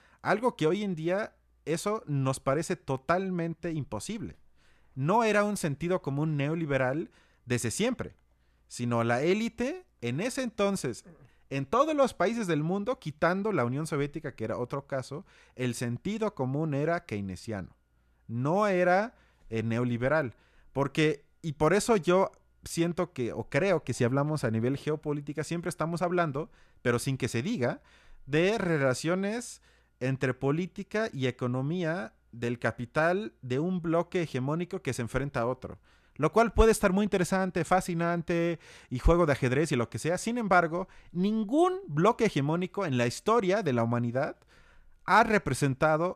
algo que hoy en día eso nos parece totalmente imposible. No era un sentido común neoliberal desde siempre, sino la élite en ese entonces, en todos los países del mundo quitando la Unión Soviética que era otro caso, el sentido común era keynesiano. No era neoliberal, porque y por eso yo Siento que, o creo que si hablamos a nivel geopolítica, siempre estamos hablando, pero sin que se diga, de relaciones entre política y economía del capital de un bloque hegemónico que se enfrenta a otro. Lo cual puede estar muy interesante, fascinante y juego de ajedrez y lo que sea. Sin embargo, ningún bloque hegemónico en la historia de la humanidad ha representado